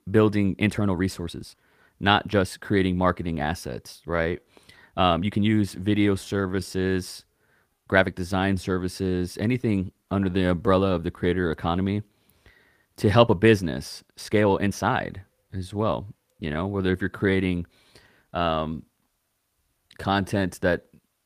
building internal resources, not just creating marketing assets, right? Um, you can use video services, graphic design services, anything under the umbrella of the creator economy to help a business scale inside as well. You know, whether if you're creating um, content that